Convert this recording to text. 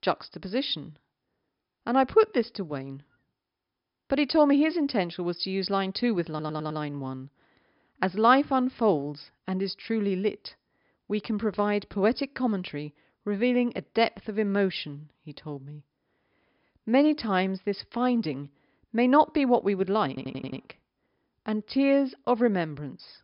juxtaposition. and i put this to wayne, but he told me his intention was to use line 2 with line 1. as life unfolds and is truly lit, we can provide poetic commentary. Revealing a depth of emotion, he told me. Many times this finding may not be what we would like, and tears of remembrance,